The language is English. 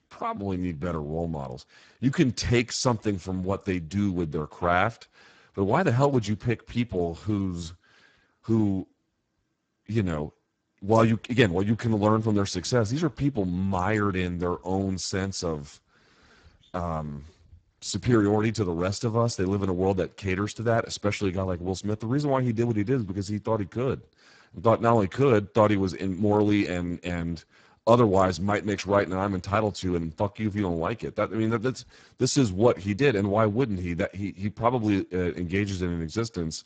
probably need better role models. You can take something from what they do with their craft, but why the hell would you pick people who's who, you know, while you again while you can learn from their success, these are people mired in their own sense of um, superiority to the rest of us. They live in a world that caters to that. Especially a guy like Will Smith. The reason why he did what he did is because he thought he could. And thought not only could thought he was in morally and and otherwise might makes right, and I'm entitled to, and fuck you if you don't like it. That I mean that, that's this is what he did, and why wouldn't he? That he he probably uh, engages in an existence